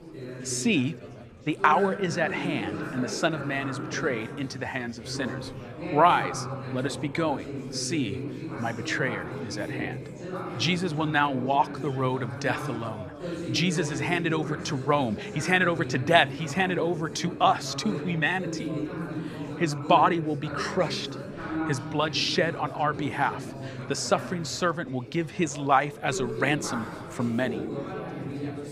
See, the hour is at hand, and the Son of Man is betrayed into the hands of sinners. Rise, let us be going. See, my betrayer is at hand. Jesus will now walk the road of death alone. Jesus is handed over to Rome. He's handed over to death. He's handed over to us, to humanity. His body will be crushed. His blood shed on our behalf. The suffering servant will give his life as a ransom for many.